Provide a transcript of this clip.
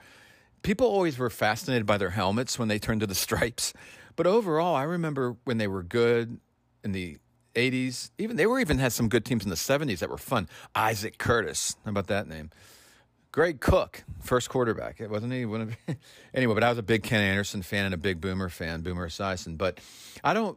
people always were fascinated by their helmets when they turned to the stripes. But overall, I remember when they were good in the 80s. Even they were even had some good teams in the 70s that were fun. Isaac Curtis, how about that name? Greg Cook, first quarterback, it wasn't he? Have, anyway, but I was a big Ken Anderson fan and a big Boomer fan, Boomer Sison. But I don't